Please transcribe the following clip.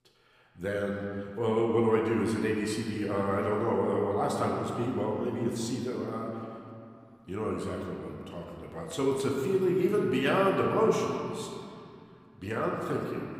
than, well, what do I do? Is it A, B, C, D? Uh, I don't know. Uh, well, last time it was B. Well, maybe it's C. Uh, you know exactly what I'm talking about. So it's a feeling even beyond emotions, beyond thinking.